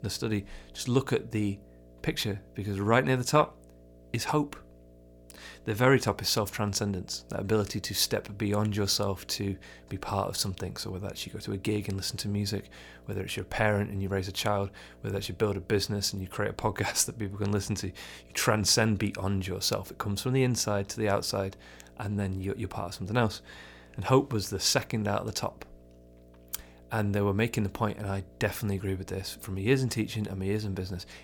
the study, just look at the Picture because right near the top is hope. The very top is self transcendence, that ability to step beyond yourself to be part of something. So, whether that's you go to a gig and listen to music, whether it's your parent and you raise a child, whether that's you build a business and you create a podcast that people can listen to, you transcend beyond yourself. It comes from the inside to the outside, and then you're part of something else. And hope was the second out of the top. And they were making the point, and I definitely agree with this from my years in teaching and my years in business.